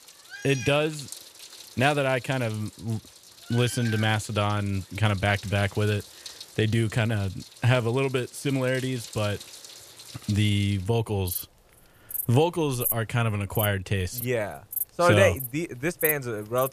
it does. Now that I kind of l- listened to Mastodon kind of back to back with it, they do kind of have a little bit similarities, but the vocals, vocals are kind of an acquired taste. Yeah. So, so are they, the, this band's a